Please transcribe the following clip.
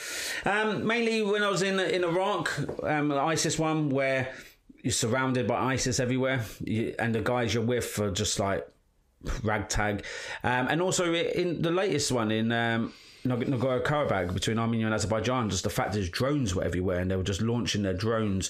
Um, mainly when I was in in Iraq, um, the ISIS one, where you're surrounded by ISIS everywhere, you, and the guys you're with are just like ragtag. Um, and also in the latest one in um, Nagorno Nog- Karabakh between Armenia and Azerbaijan, just the fact is drones were everywhere, and they were just launching their drones,